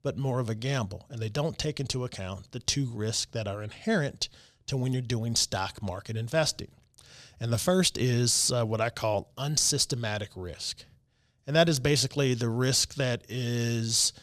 But more of a gamble. And they don't take into account the two risks that are inherent to when you're doing stock market investing. And the first is what I call unsystematic risk. And that is basically the risk that is